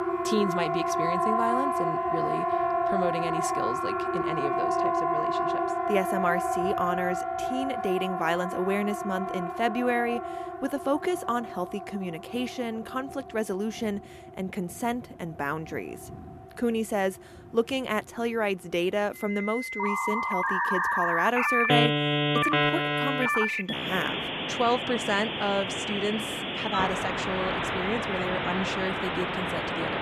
teens might be experiencing violence, and really. Promoting any skills like in any of those types of relationships. The SMRC honors Teen Dating Violence Awareness Month in February with a focus on healthy communication, conflict resolution, and consent and boundaries. Cooney says, looking at Telluride's data from the most recent Healthy Kids Colorado survey, it's an important conversation to have. 12% of students have had a sexual experience where they were unsure if they gave consent to the other